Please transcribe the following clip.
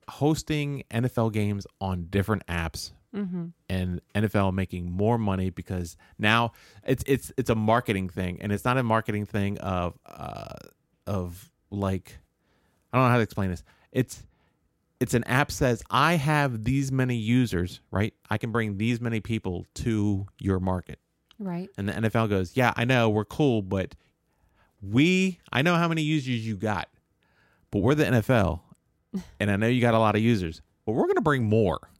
hosting NFL games on different apps mm-hmm. and NFL making more money because now it's it's it's a marketing thing and it's not a marketing thing of uh of like I don't know how to explain this. It's it's an app says I have these many users, right? I can bring these many people to your market. Right? And the NFL goes, "Yeah, I know we're cool, but we I know how many users you got, but we're the NFL." And I know you got a lot of users, but well, we're going to bring more.